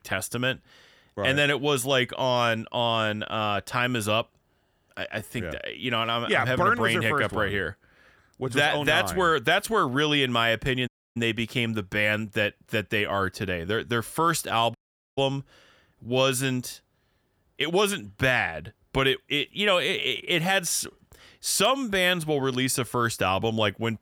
Testament. Right. And then it was like on on uh, time is up. I, I think yeah. that, you know. And I'm, yeah, I'm having Burn a brain was hiccup right one, here. Which That was that's where that's where really in my opinion they became the band that that they are today. Their their first album wasn't it wasn't bad but it it you know it it, it had s- some bands will release a first album like when